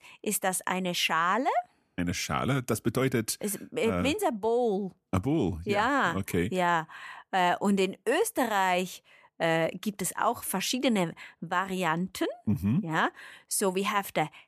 ist das eine Schale. Eine Schale? Das bedeutet, es, It means uh, a bowl. A bowl, yeah. ja. Okay. Ja. Und in Österreich, gibt es auch verschiedene Varianten. Mhm. Ja. So we have the